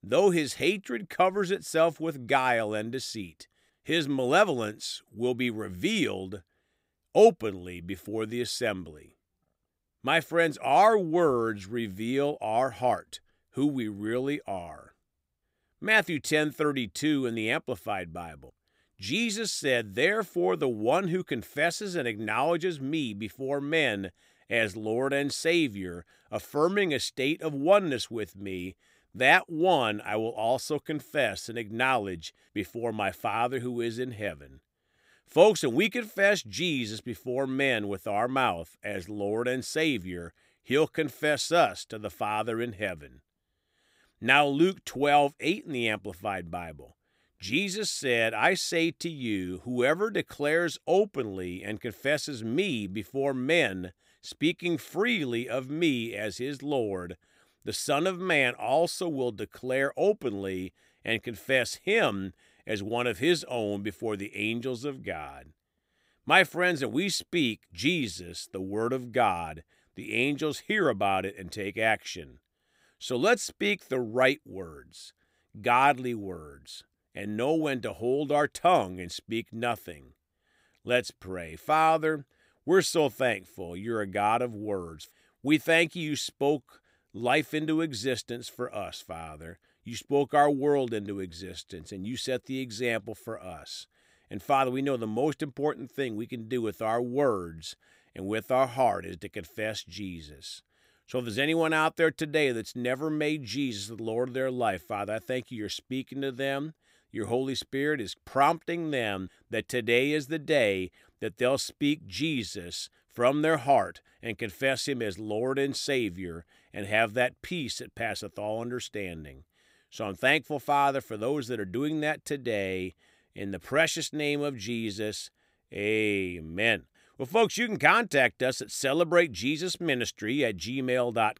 Though his hatred covers itself with guile and deceit, his malevolence will be revealed openly before the assembly. My friends our words reveal our heart who we really are Matthew 10:32 in the amplified bible Jesus said therefore the one who confesses and acknowledges me before men as lord and savior affirming a state of oneness with me that one i will also confess and acknowledge before my father who is in heaven folks if we confess jesus before men with our mouth as lord and savior he'll confess us to the father in heaven now luke twelve eight in the amplified bible jesus said i say to you whoever declares openly and confesses me before men speaking freely of me as his lord the son of man also will declare openly and confess him as one of his own before the angels of God. My friends, as we speak Jesus, the Word of God, the angels hear about it and take action. So let's speak the right words, godly words, and know when to hold our tongue and speak nothing. Let's pray. Father, we're so thankful you're a God of words. We thank you you spoke life into existence for us, Father. You spoke our world into existence and you set the example for us. And Father, we know the most important thing we can do with our words and with our heart is to confess Jesus. So if there's anyone out there today that's never made Jesus the Lord of their life, Father, I thank you. You're speaking to them. Your Holy Spirit is prompting them that today is the day that they'll speak Jesus from their heart and confess Him as Lord and Savior and have that peace that passeth all understanding. So I'm thankful, Father, for those that are doing that today. In the precious name of Jesus, amen. Well, folks, you can contact us at celebratejesusministry at